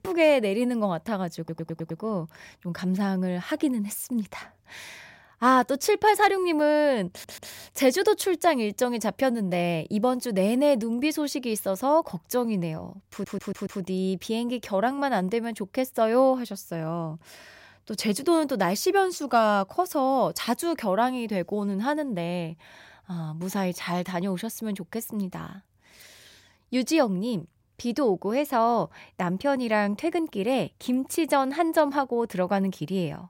내리는 것 같아가지고 좀 감상을 하기는 했습니다. 아, 또 7846님은 제주도 출장 일정이 잡혔는데 이번 주 내내 눈비 소식이 있어서 걱정이네요. 부디 비행기 결항만 안 되면 좋겠어요. 하셨어요. 또 제주도는 또 날씨 변수가 커서 자주 결항이 되고는 하는데 아, 무사히 잘 다녀오셨으면 좋겠습니다. 유지영님, 비도 오고 해서 남편이랑 퇴근길에 김치전 한점 하고 들어가는 길이에요.